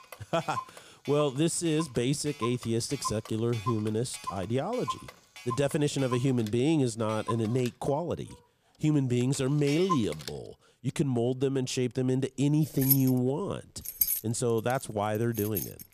well this is basic atheistic secular humanist ideology the definition of a human being is not an innate quality. Human beings are malleable. You can mold them and shape them into anything you want. And so that's why they're doing it.